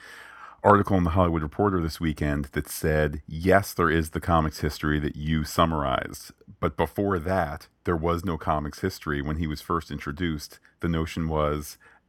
article in the Hollywood Reporter this weekend that said yes, there is the comics history that you summarized. But before that, there was no comics history when he was first introduced. The notion was